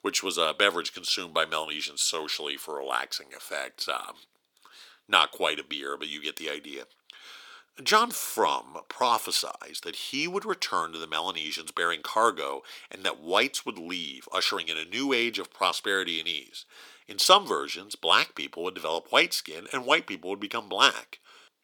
which was a beverage consumed by Melanesians socially for relaxing effects. Um, not quite a beer, but you get the idea. John Frum prophesied that he would return to the Melanesians bearing cargo and that whites would leave, ushering in a new age of prosperity and ease. In some versions, black people would develop white skin and white people would become black.